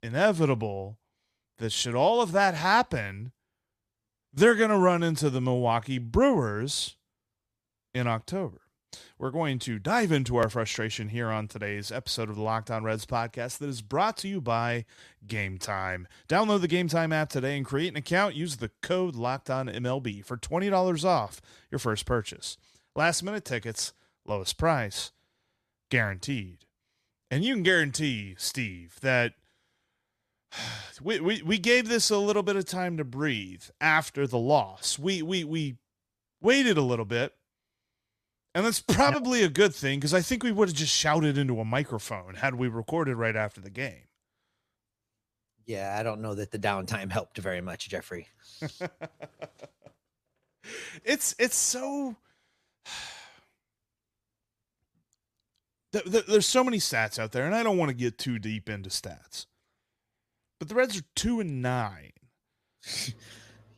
inevitable that should all of that happen, they're going to run into the Milwaukee Brewers in October. We're going to dive into our frustration here on today's episode of the Lockdown Reds podcast. That is brought to you by Game Time. Download the Game Time app today and create an account. Use the code Lockdown MLB for twenty dollars off your first purchase. Last minute tickets. Lowest price. Guaranteed. And you can guarantee, Steve, that we, we we gave this a little bit of time to breathe after the loss. We we we waited a little bit. And that's probably a good thing, because I think we would have just shouted into a microphone had we recorded right after the game. Yeah, I don't know that the downtime helped very much, Jeffrey. it's it's so there's so many stats out there, and I don't want to get too deep into stats. But the Reds are two and